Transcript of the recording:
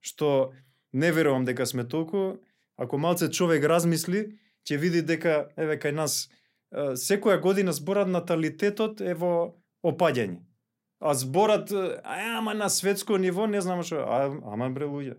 Што Не верувам дека сме толку, ако малце човек размисли, ќе види дека еве кај нас е, секоја година зборат наталитетот е во опаѓање. А зборат, е, ама на светско ниво не знам што, ама бре луѓе.